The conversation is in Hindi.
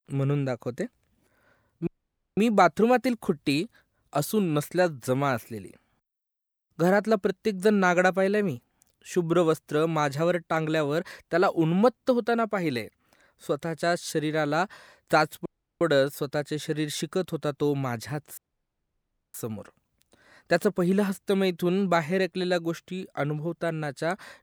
म्हणून दाखवते मी बाथरूमातील खुट्टी असून नसल्यास जमा असलेली घरातला प्रत्येकजण नागडा पाहिलाय मी शुभ्र वस्त्र माझ्यावर टांगल्यावर त्याला उन्मत्त होताना पाहिलंय स्वतःच्या शरीराला चाच पडत स्वतःचे शरीर शिकत होता तो माझ्याच समोर त्याचं पहिलं हस्तमैथून बाहेर ऐकलेल्या गोष्टी अनुभवतानाच्या